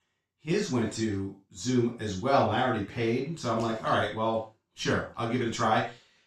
his went to Zoom as well, and I already paid, so I'm like, All right, well, sure, I'll give it a try,